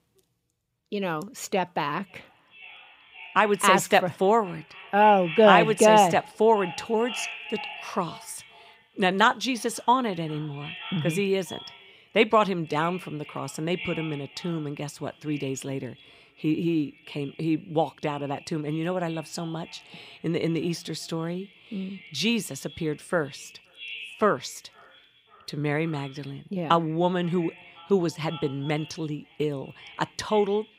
you know, step back. I would say Ask step for... forward. Oh, good. I would good. say step forward towards the cross. Now, not Jesus on it anymore, because mm-hmm. he isn't. They brought him down from the cross and they put him in a tomb. And guess what? Three days later, he he, came, he walked out of that tomb. And you know what I love so much in the, in the Easter story? Mm-hmm. Jesus appeared first, first to Mary Magdalene, yeah. a woman who, who was, had been mentally ill, a total,